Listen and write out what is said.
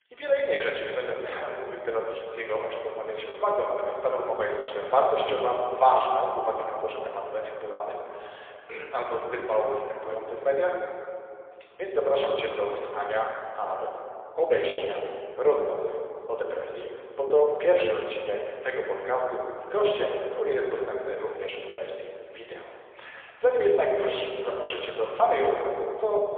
I wiele innych rzeczy. Nie będę mówił teraz wszystkiego, o czym rozmawialiśmy z Magdą. Natomiast ta rozmowa jest myślę wartościowa, ważna z uwagi na to, że temat zaniedbywany albo zbyt mało występujący w mediach. Więc zapraszam Cię do wysłuchania, a nawet obejrzenia rozmowy o depresji, bo to pierwszy odcinek tego podcastu z gościem, który jest dostępny również w wersji wideo. Zanim jednak już zaproszę cię do samej rozmowy, to